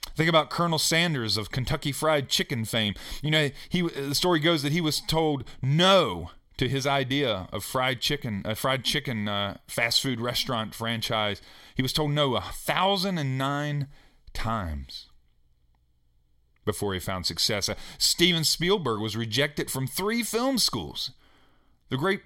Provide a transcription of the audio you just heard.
think about colonel sanders of kentucky fried chicken fame you know he, he, the story goes that he was told no to his idea of fried chicken a uh, fried chicken uh, fast food restaurant franchise he was told no a thousand and nine times. before he found success uh, steven spielberg was rejected from three film schools the great